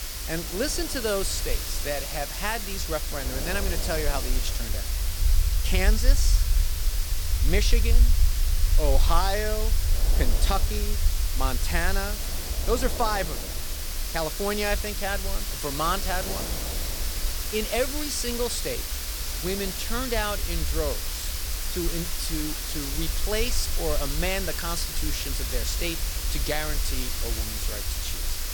and listen to those states that have had these referendum, and then i'm going to tell you how they each turned out. kansas, michigan, ohio, kentucky, montana, those are five of them. California, I think, had one. Vermont had one. In every single state, women turned out in droves to, in, to, to replace or amend the constitutions of their state to guarantee a woman's right to choose.